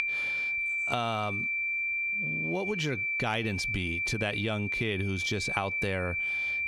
Um, what would your guidance be to that young kid who's just out there,